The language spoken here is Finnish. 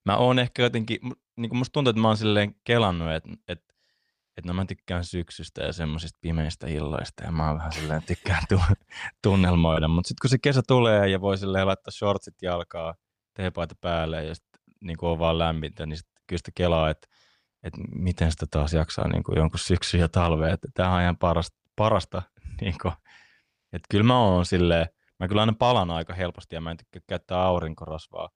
Mä oon ehkä jotenkin, niin musta tuntuu, että mä oon kelannut, että et, et no mä tykkään syksystä ja semmoisista pimeistä illoista ja mä oon vähän silleen, tykkään tykkään tu- tunnelmoida. Mutta sitten kun se kesä tulee ja voi laittaa shortsit jalkaan, teepaita päälle ja sit, niin on vaan lämmintä, niin sit kyllä sitä kelaa, että et miten sitä taas jaksaa niin jonkun syksyn ja talve. tähän on ihan parasta. parasta niin kun, et kyllä mä oon silleen. Mä kyllä aina palan aika helposti ja mä en tykkää käyttää aurinkorasvaa,